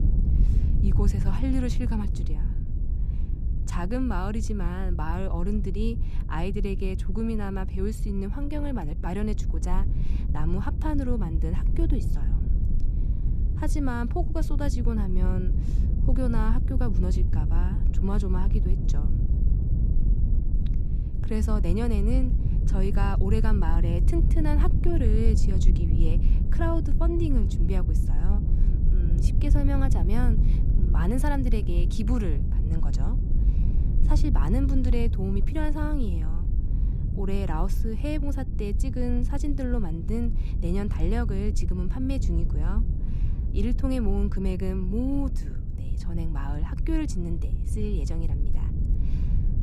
이곳에서 한류를 실감할 줄이야. 작은 마을이지만 마을 어른들이 아이들에게 조금이나마 배울 수 있는 환경을 마련해 주고자 나무 합판으로 만든 학교도 있어요. 하지만 폭우가 쏟아지고 나면. 학교나 학교가 무너질까봐 조마조마하기도 했죠. 그래서 내년에는 저희가 오래간 마을에 튼튼한 학교를 지어주기 위해 크라우드 펀딩을 준비하고 있어요. 음, 쉽게 설명하자면 많은 사람들에게 기부를 받는 거죠. 사실 많은 분들의 도움이 필요한 상황이에요. 올해 라오스 해외봉사 때 찍은 사진들로 만든 내년 달력을 지금은 판매 중이고요. 이를 통해 모은 금액은 모두 네, 전액 마을 학교를 짓는데 쓸 예정이랍니다.